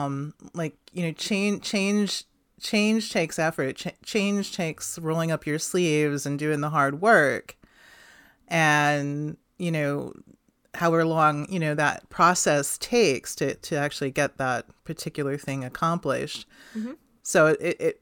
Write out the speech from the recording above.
like you know change change change takes effort. Ch- change takes rolling up your sleeves and doing the hard work. And you know, however long you know that process takes to, to actually get that particular thing accomplished. Mm-hmm. So it, it